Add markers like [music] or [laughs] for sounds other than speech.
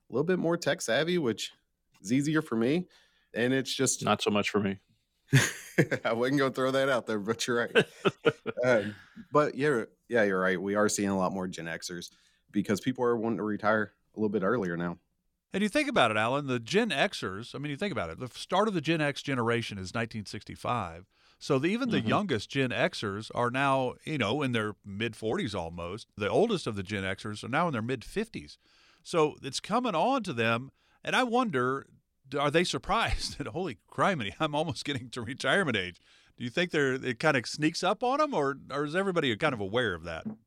a little bit more tech savvy which is easier for me and it's just not so much for me [laughs] i wouldn't go throw that out there but you're right [laughs] uh, but yeah yeah you're right we are seeing a lot more gen Xers because people are wanting to retire a little bit earlier now and you think about it, Alan, the Gen Xers. I mean, you think about it, the start of the Gen X generation is 1965. So the, even the mm-hmm. youngest Gen Xers are now, you know, in their mid 40s almost. The oldest of the Gen Xers are now in their mid 50s. So it's coming on to them. And I wonder, are they surprised that, [laughs] holy crime, I'm almost getting to retirement age. Do you think they're, it kind of sneaks up on them, or, or is everybody kind of aware of that?